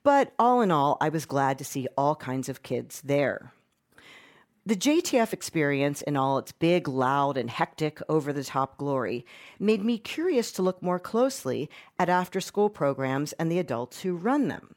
But all in all, I was glad to see all kinds of kids there. The JTF experience, in all its big, loud, and hectic, over the top glory, made me curious to look more closely at after school programs and the adults who run them.